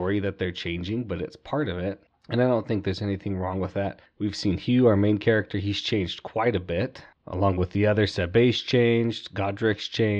that they're changing, but it's part of it. And I don't think there's anything wrong with that. We've seen Hugh, our main character, he's changed quite a bit. Along with the other, Sebay's changed, Godric's